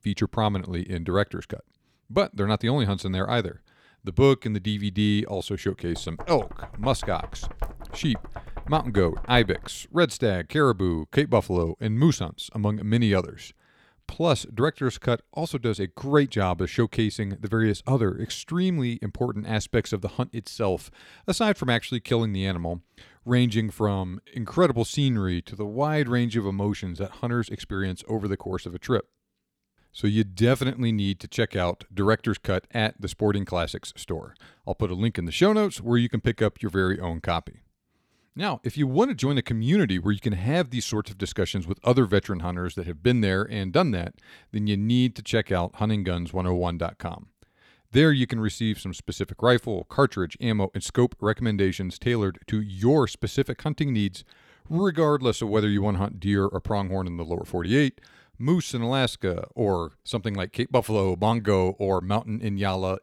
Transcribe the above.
feature prominently in Director's Cut. But they're not the only hunts in there either. The book and the DVD also showcase some elk, muskox, sheep, mountain goat, ibex, red stag, caribou, cape buffalo, and moose hunts, among many others. Plus, Director's Cut also does a great job of showcasing the various other extremely important aspects of the hunt itself, aside from actually killing the animal, ranging from incredible scenery to the wide range of emotions that hunters experience over the course of a trip. So, you definitely need to check out Director's Cut at the Sporting Classics store. I'll put a link in the show notes where you can pick up your very own copy. Now, if you want to join a community where you can have these sorts of discussions with other veteran hunters that have been there and done that, then you need to check out huntingguns101.com. There, you can receive some specific rifle, cartridge, ammo, and scope recommendations tailored to your specific hunting needs, regardless of whether you want to hunt deer or pronghorn in the lower 48, moose in Alaska, or something like Cape Buffalo, Bongo, or Mountain Inyala